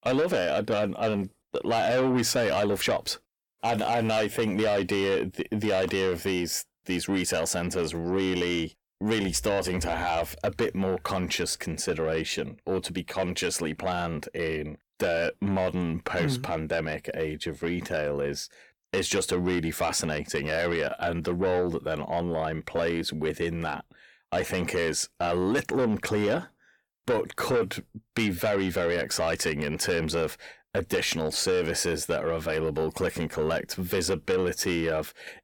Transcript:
I love it. I don't. I don't like i always say i love shops and and i think the idea the, the idea of these these retail centers really really starting to have a bit more conscious consideration or to be consciously planned in the modern post pandemic hmm. age of retail is is just a really fascinating area and the role that then online plays within that i think is a little unclear but could be very very exciting in terms of additional services that are available click and collect visibility of